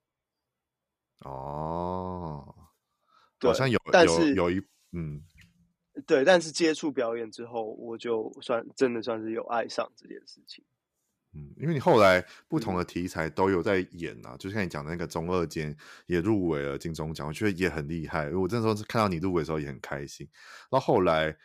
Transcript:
。哦。好像有，但是有,有一嗯，对，但是接触表演之后，我就算真的算是有爱上这件事情。嗯，因为你后来不同的题材都有在演啊，嗯、就像你讲那个《中二间》也入围了金钟奖，我觉得也很厉害。因為我那时候是看到你入围的时候也很开心。到後,后来